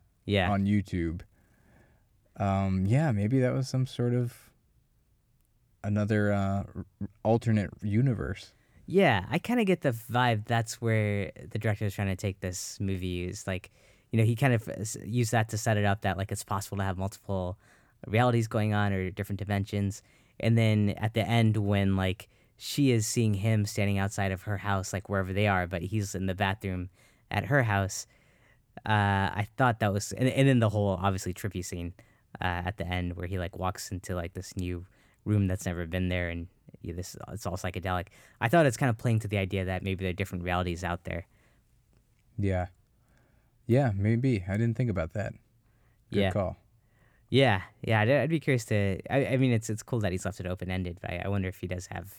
yeah. on YouTube. Um, yeah, maybe that was some sort of another uh, alternate universe. Yeah, I kind of get the vibe that's where the director is trying to take this movie is like you know, he kind of used that to set it up that like it's possible to have multiple realities going on or different dimensions. And then at the end, when like she is seeing him standing outside of her house, like wherever they are, but he's in the bathroom at her house, uh, I thought that was. And, and then the whole obviously trippy scene uh, at the end where he like walks into like this new room that's never been there and yeah, this it's all psychedelic. I thought it's kind of playing to the idea that maybe there are different realities out there. Yeah. Yeah, maybe I didn't think about that. Good yeah. Call. yeah. Yeah. Yeah. I'd, I'd be curious to. I, I mean, it's, it's cool that he's left it open ended, but I, I wonder if he does have